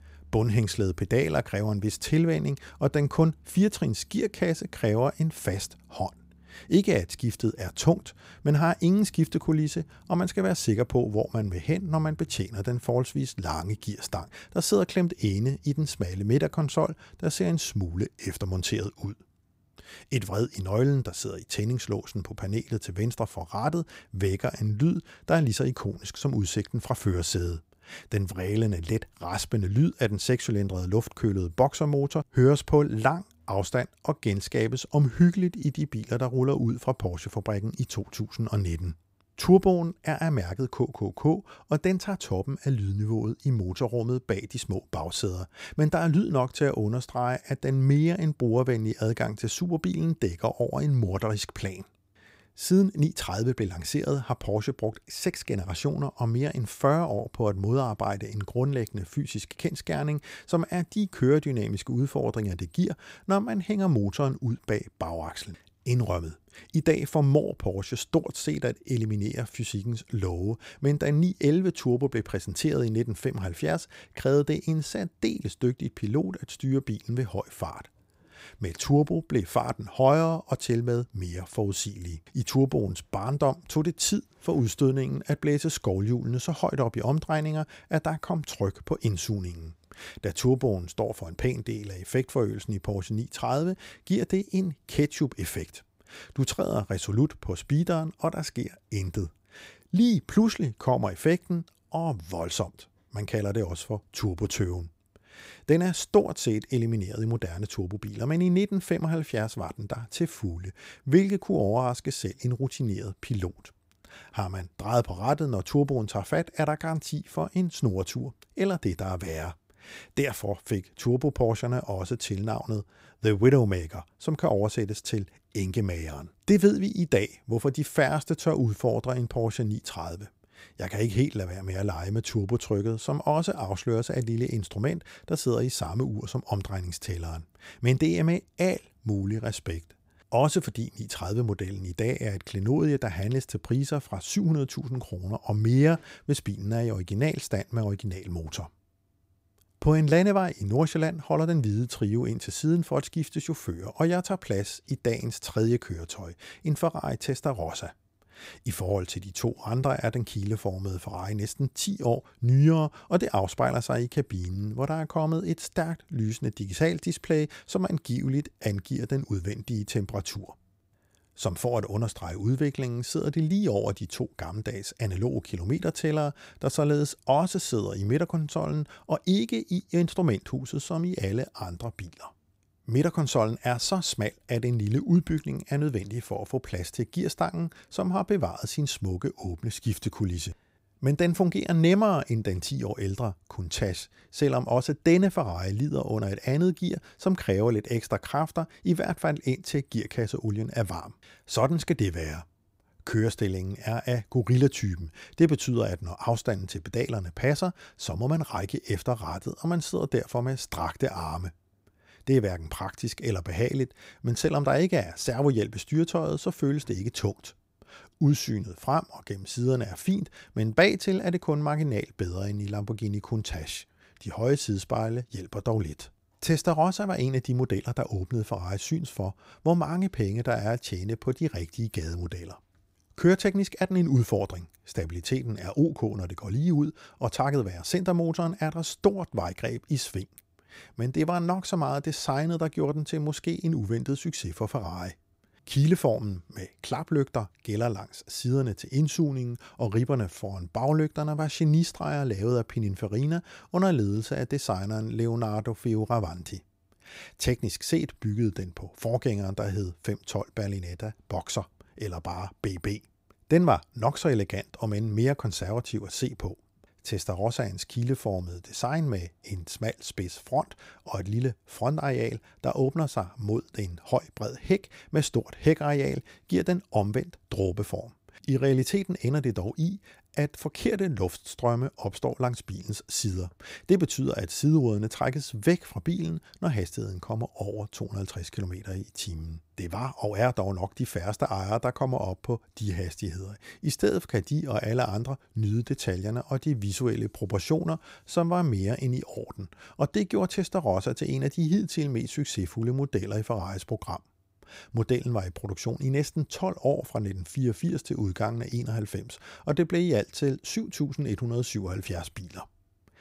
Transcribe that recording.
bundhængslede pedaler kræver en vis tilvænning, og den kun 4-trins gearkasse kræver en fast hånd. Ikke at skiftet er tungt, men har ingen skiftekulisse, og man skal være sikker på, hvor man vil hen, når man betjener den forholdsvis lange gearstang, der sidder klemt ene i den smalle midterkonsol, der ser en smule eftermonteret ud. Et vred i nøglen, der sidder i tændingslåsen på panelet til venstre for rattet, vækker en lyd, der er lige så ikonisk som udsigten fra førersædet. Den vrælende, let raspende lyd af den sekscylindrede luftkølede boksermotor høres på lang afstand og genskabes omhyggeligt i de biler, der ruller ud fra Porsche-fabrikken i 2019. Turbonen er af mærket KKK, og den tager toppen af lydniveauet i motorrummet bag de små bagsæder. Men der er lyd nok til at understrege, at den mere end brugervenlige adgang til superbilen dækker over en morderisk plan. Siden 930 blev lanceret, har Porsche brugt seks generationer og mere end 40 år på at modarbejde en grundlæggende fysisk kendskærning, som er de køredynamiske udfordringer, det giver, når man hænger motoren ud bag bagakslen. Indrømmet. I dag formår Porsche stort set at eliminere fysikkens love, men da 911 Turbo blev præsenteret i 1975, krævede det en særdeles dygtig pilot at styre bilen ved høj fart. Med turbo blev farten højere og til med mere forudsigelig. I turboens barndom tog det tid for udstødningen at blæse skovhjulene så højt op i omdrejninger, at der kom tryk på indsugningen. Da turboen står for en pæn del af effektforøgelsen i Porsche 930, giver det en ketchup-effekt. Du træder resolut på speederen, og der sker intet. Lige pludselig kommer effekten, og voldsomt. Man kalder det også for turbotøven. Den er stort set elimineret i moderne turbobiler, men i 1975 var den der til fulde, hvilket kunne overraske selv en rutineret pilot. Har man drejet på rettet, når turboen tager fat, er der garanti for en snortur eller det, der er værre. Derfor fik turboporserne også tilnavnet The Widowmaker, som kan oversættes til Enkemageren. Det ved vi i dag, hvorfor de færreste tør udfordre en Porsche 930. Jeg kan ikke helt lade være med at lege med turbotrykket, som også afslører sig af et lille instrument, der sidder i samme ur som omdrejningstælleren. Men det er med al mulig respekt. Også fordi 930-modellen i dag er et klenodie, der handles til priser fra 700.000 kroner og mere, hvis bilen er i originalstand med original motor. På en landevej i Nordsjælland holder den hvide trio ind til siden for at skifte chauffører, og jeg tager plads i dagens tredje køretøj, en Ferrari tester Rosa. I forhold til de to andre er den kileformede Ferrari næsten 10 år nyere, og det afspejler sig i kabinen, hvor der er kommet et stærkt lysende digitalt display, som angiveligt angiver den udvendige temperatur. Som for at understrege udviklingen, sidder det lige over de to gammeldags analoge kilometertællere, der således også sidder i midterkonsollen og ikke i instrumenthuset som i alle andre biler. Midterkonsolen er så smal, at en lille udbygning er nødvendig for at få plads til gearstangen, som har bevaret sin smukke åbne skiftekulisse. Men den fungerer nemmere end den 10 år ældre Kuntas, selvom også denne Ferrari lider under et andet gear, som kræver lidt ekstra kræfter, i hvert fald indtil gearkasseolien er varm. Sådan skal det være. Kørestillingen er af gorillatypen. Det betyder, at når afstanden til pedalerne passer, så må man række efter rattet, og man sidder derfor med strakte arme. Det er hverken praktisk eller behageligt, men selvom der ikke er servohjælp i styretøjet, så føles det ikke tungt. Udsynet frem og gennem siderne er fint, men bagtil er det kun marginal bedre end i Lamborghini Countach. De høje sidespejle hjælper dog lidt. Testarossa var en af de modeller, der åbnede for Rejs Syns for, hvor mange penge der er at tjene på de rigtige gademodeller. Køreteknisk er den en udfordring. Stabiliteten er ok, når det går lige ud, og takket være centermotoren er der stort vejgreb i sving men det var nok så meget designet, der gjorde den til måske en uventet succes for Ferrari. Kileformen med klaplygter gælder langs siderne til indsugningen, og ribberne foran baglygterne var genistreger lavet af Pininfarina under ledelse af designeren Leonardo Fioravanti. Teknisk set byggede den på forgængeren, der hed 512 Berlinetta Boxer, eller bare BB. Den var nok så elegant om en mere konservativ at se på. Tester Rossa's kileformede design med en smal spids front og et lille frontareal, der åbner sig mod en høj bred hæk med stort hækareal, giver den omvendt dråbeform. I realiteten ender det dog i, at forkerte luftstrømme opstår langs bilens sider. Det betyder, at sideruderne trækkes væk fra bilen, når hastigheden kommer over 250 km i timen. Det var og er dog nok de færreste ejere, der kommer op på de hastigheder. I stedet kan de og alle andre nyde detaljerne og de visuelle proportioner, som var mere end i orden. Og det gjorde Testarossa til en af de hidtil mest succesfulde modeller i Ferraris program. Modellen var i produktion i næsten 12 år fra 1984 til udgangen af 91, og det blev i alt til 7.177 biler.